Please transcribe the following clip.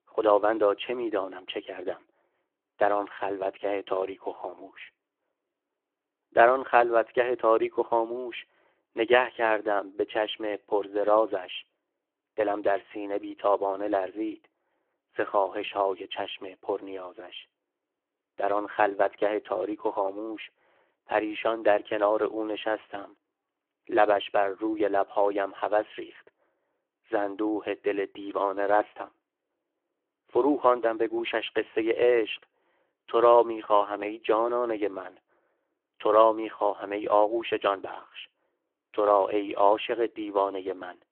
خداوندا چه میدانم چه کردم در آن خلوتگه تاریک و خاموش در آن خلوتگه تاریک و خاموش نگه کردم به چشم پرز رازش دلم در سینه بیتابانه لرزید ز خواهش های چشم پر نیازش در آن خلوتگه تاریک و خاموش پریشان در کنار او نشستم لبش بر روی لبهایم هوس ریخت زندوه دل دیوانه رستم فرو خواندم به گوشش قصه عشق تو را میخواهم ای جانانه من تو را میخواهم ای آغوش جان بخش تو را ای عاشق دیوانه من